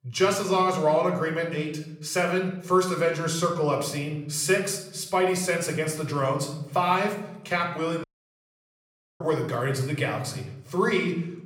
Just as long as we're all in agreement. Eight, seven, first Avengers circle up scene. Six, Spidey sense against the drones. Five, Cap wielding the were the Guardians of the Galaxy. Three,